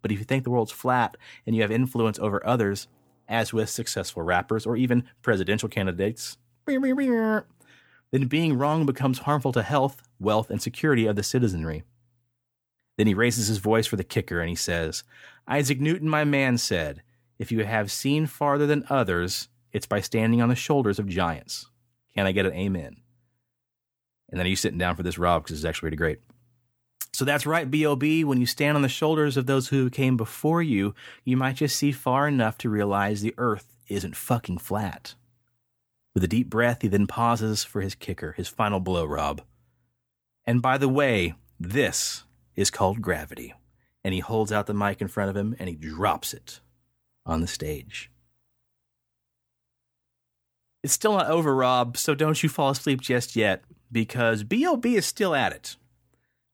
But if you think the world's flat and you have influence over others, as with successful rappers or even presidential candidates, then being wrong becomes harmful to health, wealth, and security of the citizenry. Then he raises his voice for the kicker and he says, Isaac Newton, my man, said, if you have seen farther than others, it's by standing on the shoulders of giants. Can I get an amen? And then he's sitting down for this, Rob, because it's actually really great. So that's right, BOB. When you stand on the shoulders of those who came before you, you might just see far enough to realize the earth isn't fucking flat. With a deep breath, he then pauses for his kicker, his final blow, Rob. And by the way, this is called gravity. And he holds out the mic in front of him and he drops it on the stage. It's still not over, Rob, so don't you fall asleep just yet because BOB is still at it.